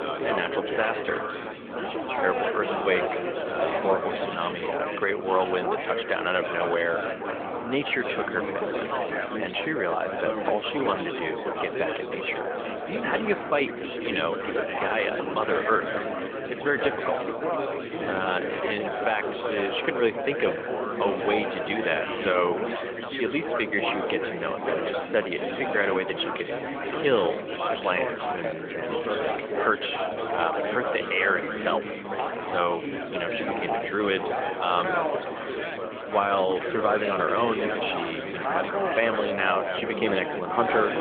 in a natural disaster a terrible earthquake, a horrible tsunami, a great whirlwind that touched down out of nowhere. Nature took her family. And she realized that all she wanted to do was get back at nature, but how do you fight, you know, Gaia, Mother Earth? It's very difficult. And uh, in fact, she couldn't really think of a way to do that. So she at least figured she would get to know it better, to study it, to figure out a way that she could kill plants and and like hurt um, hurt the air itself. So you know, she became a druid. um... While surviving on her own because she, you know, has no family now, she became an excellent hunter.